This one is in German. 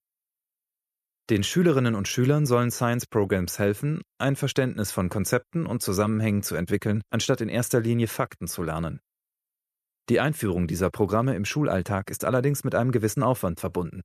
Den Schülerinnen und Schülern sollen Science Programs helfen, ein Verständnis von Konzepten und Zusammenhängen zu entwickeln, anstatt in erster Linie Fakten zu lernen. Die Einführung dieser Programme im Schulalltag ist allerdings mit einem gewissen Aufwand verbunden.